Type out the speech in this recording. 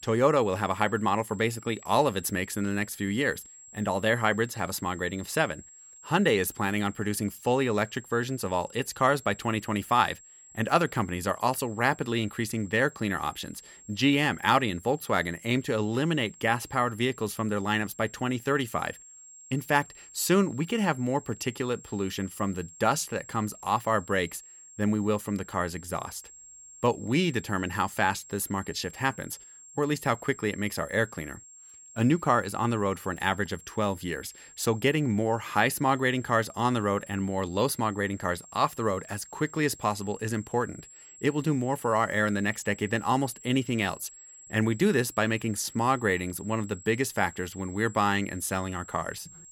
Toyota will have a hybrid model for basically all of its makes in the next few years, and all their hybrids have a smog rating of seven. Hyundai is planning on producing fully electric versions of all its cars by 2025, and other companies are also rapidly increasing their cleaner options. GM, Audi, and Volkswagen aim to eliminate gas powered vehicles from their lineups by 2035. In fact, soon we could have more particulate pollution from the dust that comes off our brakes than we will from the car's exhaust. But we determine how fast this market shift happens, or at least how quickly it makes our air cleaner. A new car is on the road for an average of 12 years, so getting more high smog rating cars on the road and more low smog rating cars off the road as quickly as possible is important. It will do more for our air in the next decade than almost anything else. And we do this by making smog ratings one of the biggest factors when we're buying and selling our cars.